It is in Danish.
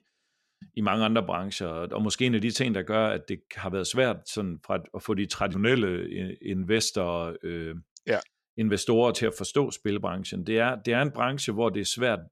i mange andre brancher. Og måske en af de ting, der gør, at det har været svært sådan at få de traditionelle investor, øh, ja. investorer til at forstå spilbranchen. Det er, det er en branche, hvor det er svært